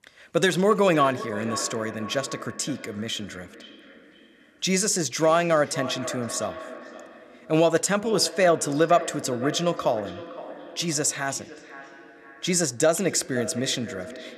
But there's more going on here in this story than just a critique of mission drift. Jesus is drawing our attention to himself. And while the temple has failed to live up to its original calling, Jesus hasn't. Jesus doesn't experience mission drift.